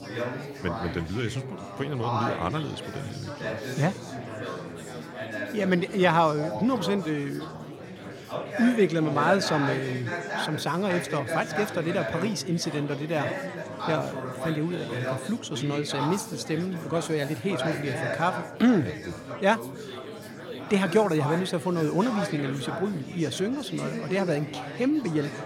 Men, men den lyder, jeg synes på, på, en eller anden måde, den lyder anderledes på den her nye plade. Ja. Ja, men jeg har jo 100% udviklet mig meget som, øh, som sanger efter, faktisk efter det der paris incident og det der, der fandt jeg ud af, at jeg havde reflux og sådan noget, så jeg mistede stemmen. Du kan også høre, at jeg er lidt hæs nu, fordi jeg har fået kaffe. ja, det... ja. Det har gjort, at jeg har været nødt til at få noget undervisning af Louise Bryl i at synge og sådan noget, og det har været en kæmpe hjælp.